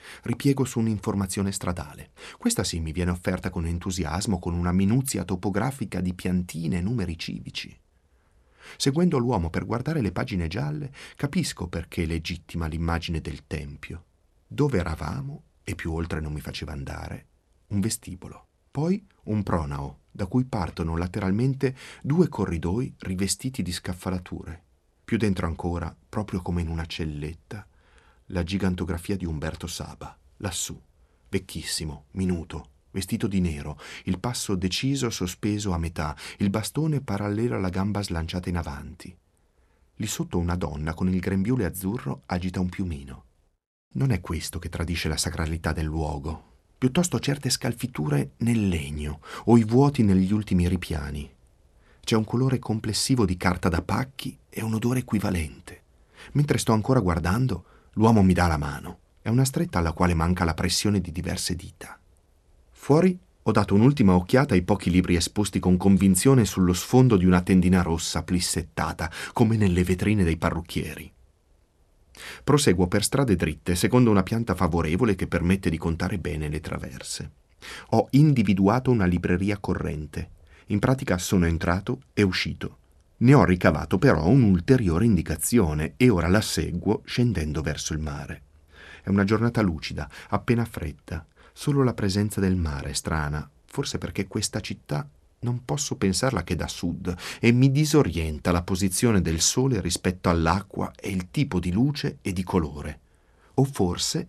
ripiego su un'informazione stradale. Questa sì mi viene offerta con entusiasmo, con una minuzia topografica di piantine e numeri civici. Seguendo l'uomo per guardare le pagine gialle, capisco perché legittima l'immagine del Tempio, dove eravamo, e più oltre non mi faceva andare, un vestibolo. Poi un pronao da cui partono lateralmente due corridoi rivestiti di scaffalature. Più dentro ancora, proprio come in una celletta, la gigantografia di Umberto Saba, lassù, vecchissimo, minuto, vestito di nero, il passo deciso sospeso a metà, il bastone parallelo alla gamba slanciata in avanti. Lì sotto una donna con il grembiule azzurro agita un piumino. Non è questo che tradisce la sacralità del luogo piuttosto certe scalfiture nel legno o i vuoti negli ultimi ripiani. C'è un colore complessivo di carta da pacchi e un odore equivalente. Mentre sto ancora guardando, l'uomo mi dà la mano. È una stretta alla quale manca la pressione di diverse dita. Fuori ho dato un'ultima occhiata ai pochi libri esposti con convinzione sullo sfondo di una tendina rossa, plissettata, come nelle vetrine dei parrucchieri. Proseguo per strade dritte secondo una pianta favorevole che permette di contare bene le traverse. Ho individuato una libreria corrente. In pratica sono entrato e uscito. Ne ho ricavato però un'ulteriore indicazione e ora la seguo scendendo verso il mare. È una giornata lucida, appena fredda. Solo la presenza del mare è strana, forse perché questa città. Non posso pensarla che da sud, e mi disorienta la posizione del sole rispetto all'acqua e il tipo di luce e di colore. O forse